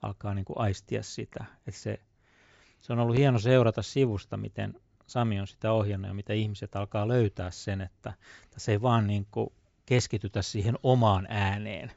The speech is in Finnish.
alkaa niin kuin aistia sitä. Et se, se on ollut hieno seurata sivusta, miten Sami on sitä ohjannut ja mitä ihmiset alkaa löytää sen, että, että se ei vaan... Niin kuin keskitytä siihen omaan ääneen,